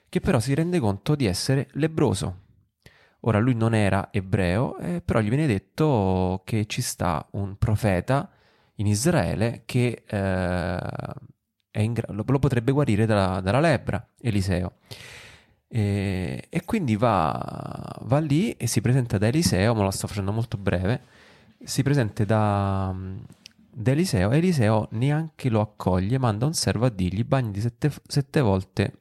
che però si rende conto di essere lebroso. Ora lui non era ebreo, eh, però gli viene detto che ci sta un profeta in Israele che eh, in, lo, lo potrebbe guarire dalla, dalla lebra, Eliseo. E, e quindi va, va lì e si presenta da Eliseo, ma lo sto facendo molto breve, si presenta da, da Eliseo e Eliseo neanche lo accoglie, manda un servo a dirgli bagni di sette, sette volte